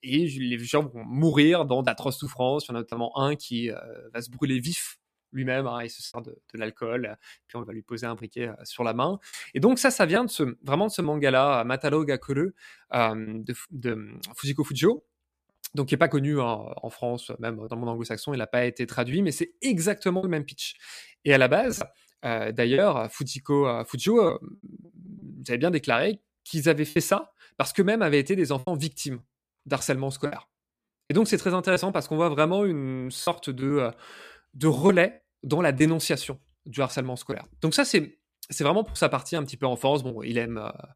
et les gens vont mourir dans d'atroces souffrances, il y en a notamment un qui euh, va se brûler vif lui-même, il hein, se sert de, de l'alcool, puis on va lui poser un briquet sur la main. Et donc ça, ça vient de ce, vraiment de ce manga-là, Matarouga Koro, euh, de, de Fujiko Fujio, donc, il n'est pas connu hein, en France, même dans le monde anglo-saxon, il n'a pas été traduit, mais c'est exactement le même pitch. Et à la base, euh, d'ailleurs, Fujiko euh, Fujio, euh, vous bien déclaré qu'ils avaient fait ça parce qu'eux-mêmes avaient été des enfants victimes d'harcèlement scolaire. Et donc, c'est très intéressant parce qu'on voit vraiment une sorte de, de relais dans la dénonciation du harcèlement scolaire. Donc, ça, c'est, c'est vraiment pour sa partie un petit peu en France. Bon, il aime,